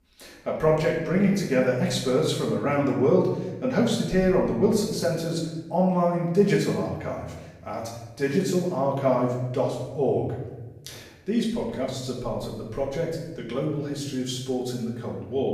a project bringing together experts from around the world and hosted here on the wilson center's online digital archive at digitalarchive.org. These podcasts are part of the project The Global History of Sport in the Cold War,